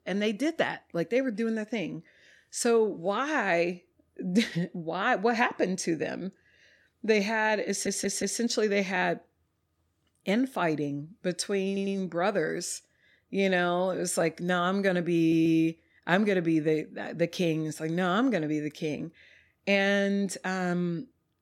uh, and they did that like they were doing their thing so why why what happened to them they had essentially they had infighting between brothers you know, it was like, no, I'm gonna be, I'm gonna be the the king. It's like, no, I'm gonna be the king, and um,